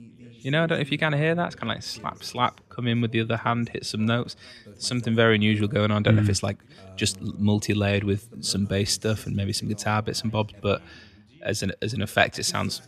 You know, I don't know if you can kind of hear that. It's kind of like slap, slap. Come in with the other hand, hit some notes. Something very unusual going on. I Don't mm. know if it's like just multi-layered with some bass stuff and maybe some guitar bits and bobs, but as an as an effect, it sounds